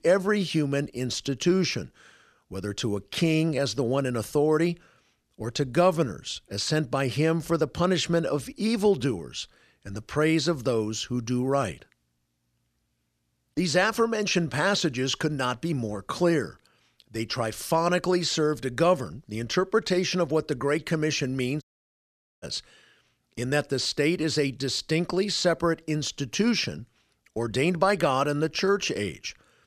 every human institution, whether to a king as the one in authority or to governors as sent by him for the punishment of evil doers and the praise of those who do right these aforementioned passages could not be more clear they triphonically serve to govern the interpretation of what the great commission means says in that the state is a distinctly separate institution ordained by god in the church age.